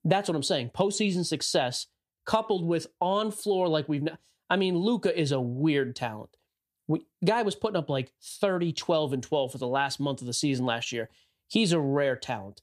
that's what i'm saying postseason success coupled with on floor like we've not, i mean luca is a weird talent we, guy was putting up like 30 12 and 12 for the last month of the season last year he's a rare talent.